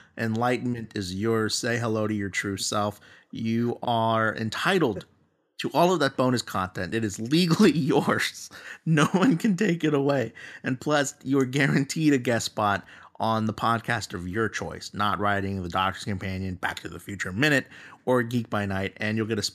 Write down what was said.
enlightenment is yours say hello to your true self you are entitled to all of that bonus content it is legally yours no one can take it away and plus you're guaranteed a guest spot on the podcast of your choice, not writing the Doctor's Companion, Back to the Future minute, or Geek by Night, and you'll get a